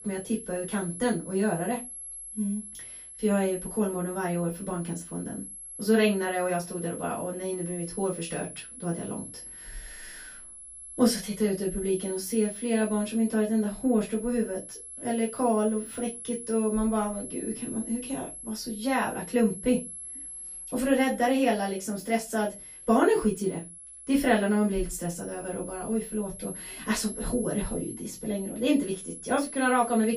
mig att tippa över kanten och göra det. Mm. För jag är ju på Kolmården varje år för Barncancerfonden. Och så regnade det och jag stod där och bara, och nej nu blir mitt hår förstört. Då hade jag långt. Och så tittar jag ut över publiken och ser flera barn som inte har ett enda hårstrå på huvudet. Eller kal och fläckigt och man bara, Gud, hur, kan man, hur kan jag vara så jävla klumpig? Och för att rädda det hela, liksom stressad, barnen skit i det. Det är föräldrarna man blir lite stressad över och bara, oj förlåt. Och, alltså hår, det spelar ingen roll, det är inte viktigt. Jag ska kunna raka av mig